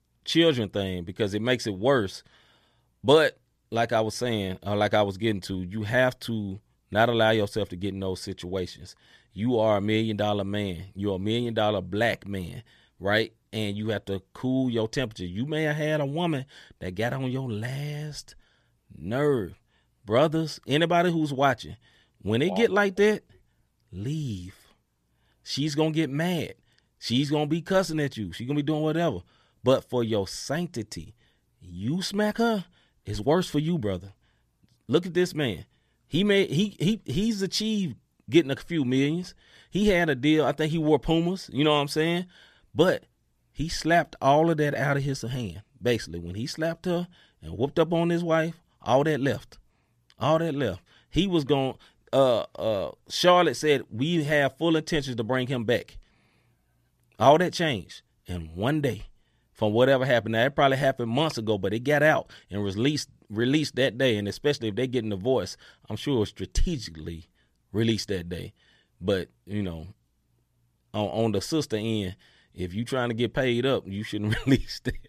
children thing because it makes it worse but like I was saying, or like I was getting to, you have to not allow yourself to get in those situations. You are a million dollar man. You're a million dollar black man, right? And you have to cool your temperature. You may have had a woman that got on your last nerve, brothers. Anybody who's watching, when it wow. get like that, leave. She's gonna get mad. She's gonna be cussing at you. She's gonna be doing whatever. But for your sanctity, you smack her it's worse for you brother look at this man he made he he he's achieved getting a few millions he had a deal i think he wore pumas you know what i'm saying but he slapped all of that out of his hand basically when he slapped her and whooped up on his wife all that left all that left he was going uh uh charlotte said we have full intentions to bring him back all that changed in one day from whatever happened, that probably happened months ago, but it got out and released released that day. And especially if they're getting the voice, I'm sure it was strategically, released that day. But you know, on, on the sister end, if you're trying to get paid up, you shouldn't release that.